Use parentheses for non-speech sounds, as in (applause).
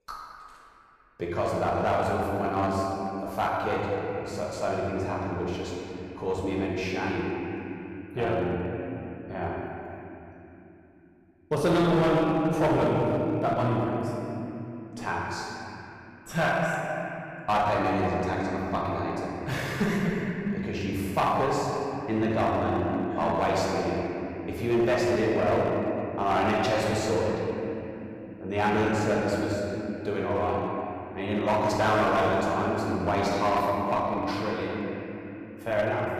because of that but that was all from when i was a fat kid so, so many things happened which just caused me immense shame cool. um, yeah what's the number one problem that money brings tax tax I pay millions in tax and I fucking hate it. (laughs) because you fuckers in the government are wasting it. If you invested it well and our NHS was sorted and the ambulance service was doing all right and you didn't lock us down a load of times and waste half a fucking trillion, fair enough.